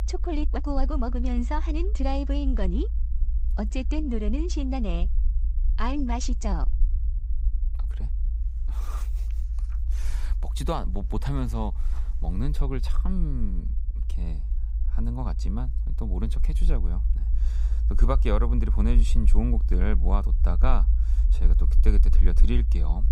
초콜릿 꽉고하고 먹으면서 하는 드라이브인 거니? 어쨌든 노래는 신나네. 알 맛있죠? 아, 맛있죠. 그래? 먹지도 못하면서 먹는 척을 참 이렇게 하는 것 같지만 또 모른 척 해주자고요. 네. 또그 밖에 여러분들이 보내주신 좋은 곡들 모아뒀다가 제가 또 그때그때 그때 들려드릴게요.